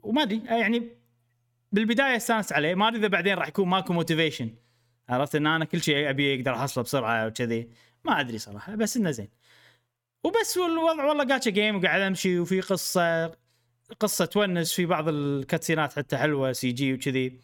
وما ادري يعني بالبدايه استانس عليه ما ادري اذا بعدين راح يكون ماكو موتيفيشن عرفت ان انا كل شيء ابي اقدر احصله بسرعه وكذي ما ادري صراحه بس انه زين وبس والوضع والله جاتشا جيم وقاعد امشي وفي قصه قصه تونس في بعض الكاتسينات حتى حلوه سي جي وكذي